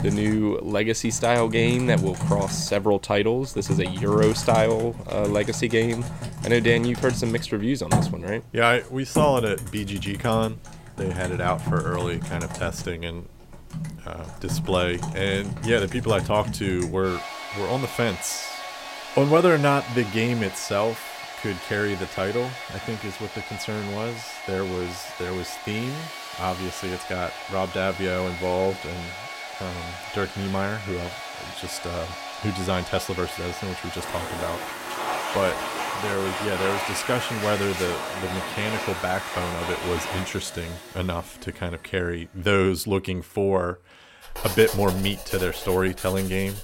the new legacy style game that will cross several titles. This is a Euro style uh, legacy game. I know Dan, you've heard some mixed reviews on this one, right? Yeah, I, we saw it at BGG Con. They had it out for early kind of testing and uh, display. And yeah, the people I talked to were were on the fence on whether or not the game itself could carry the title i think is what the concern was there was there was theme obviously it's got rob davio involved and um, dirk niemeyer who else just uh, who designed tesla versus edison which we just talked about but there was yeah there was discussion whether the the mechanical backbone of it was interesting enough to kind of carry mm-hmm. those looking for a bit more meat to their storytelling game